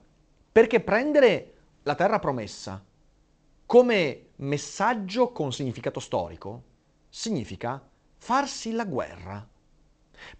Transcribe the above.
Perché prendere la terra promessa? Come messaggio con significato storico significa farsi la guerra.